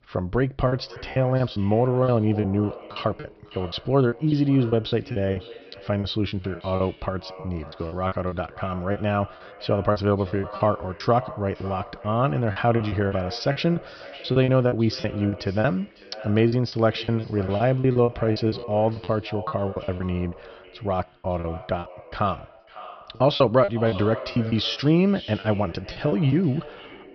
from brake parts to tail lamps, motor oil, and even new carpet. Go explore their easy to use website today. Find the solution to your auto parts needs. Go to rockauto.com right now. See all the parts available for your car or truck. Right, locked on in there. How did you hear about a section? So they know that we sent you to them. Amazing selection, reliably low prices, all the parts your car will ever need. It's rockauto.com. Also brought to you by TV Stream. And I want to tell you